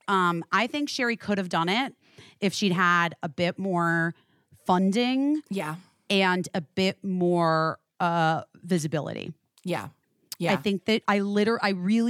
um, I think Sherry could have done it if she'd had a bit more funding, yeah, and a bit more uh visibility, yeah, yeah. I think that I literally, I